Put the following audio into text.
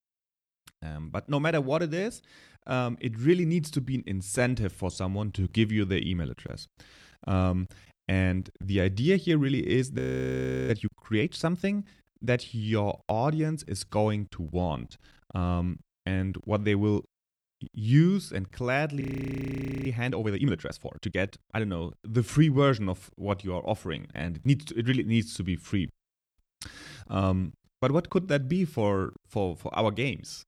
um, but no matter what it is, um, it really needs to be an incentive for someone to give you their email address. Um, and the idea here really is that you create something that your audience is going to want, um, and what they will use and gladly hand over the email address for to get. I don't know the free version of what you are offering, and it needs—it really needs to be free. Um, but what could that be for for, for our games?